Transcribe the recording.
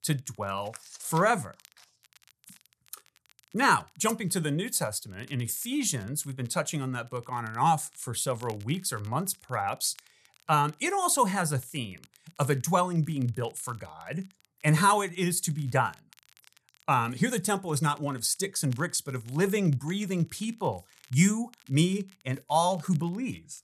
to dwell forever. Now, jumping to the New Testament in Ephesians, we've been touching on that book on and off for several weeks or months, perhaps. Um, it also has a theme of a dwelling being built for God and how it is to be done. Um, here, the temple is not one of sticks and bricks, but of living, breathing people you, me, and all who believe